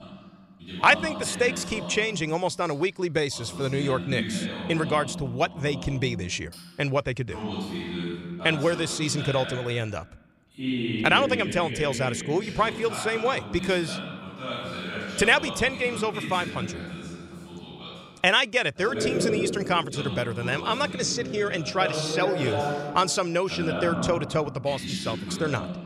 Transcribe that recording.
I think the stakes keep changing almost on a weekly basis for the New York Knicks in regards to what they can be this year and what they could do and where this season could ultimately end up. And I don't think I'm telling tales out of school. You probably feel the same way because. To now be 10 games over 500. And I get it. There are teams in the Eastern Conference that are better than them. I'm not going to sit here and try to sell you on some notion that they're toe to toe with the Boston Celtics. They're not.